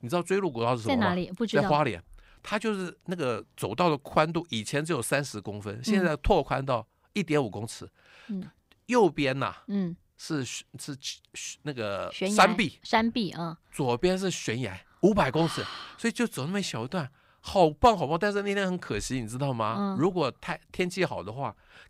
知道追路古道是什么吗？在哪里？在花莲。它就是那个走道的宽度，以前只有三十公分、嗯，现在拓宽到一点五公尺。嗯，右边呐、啊，嗯，是是,是,是那个山壁，山壁啊、嗯。左边是悬崖，五百公尺、啊，所以就走那么小一段，好棒好棒。但是那天很可惜，你知道吗？嗯、如果太天气好的话